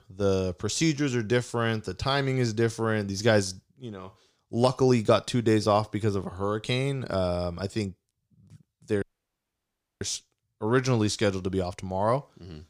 the procedures are different. The timing is different. These guys, you know, luckily got two days off because of a hurricane. Um, I think they're originally scheduled to be off tomorrow.